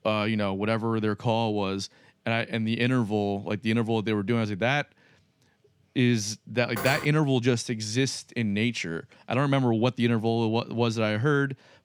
uh, you know whatever their call was and I and the interval like the interval that they were doing i was like that is that like that interval just exists in nature? I don't remember what the interval was that I heard,